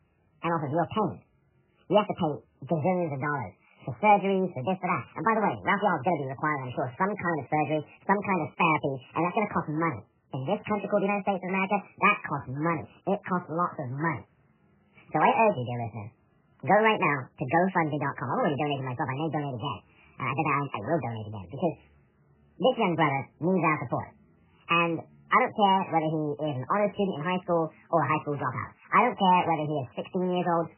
and off of your pain, you have to pay gazillions of dollars. For surgeries, for this, for that, and by the way, Ralph going to be requiring, I'm sure, some kind of surgery, some kind of therapy, and that's going to cost money. In this country called the United States of America, that costs money. It costs lots of money. So I urge you, dear listener, go right now to GoFundMe.com. I've already donated myself. I may donate again, and I think that I, I will donate again because. This young brother needs our support. And I don't care whether he is an honors student in high school or a high school dropout. I don't care whether he is 16 years old